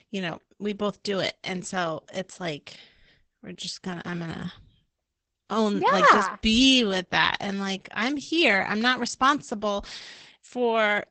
you know, we both do it, and so it's like we're just gonna i'm gonna own yeah. like just be with that and like i'm here i'm not responsible for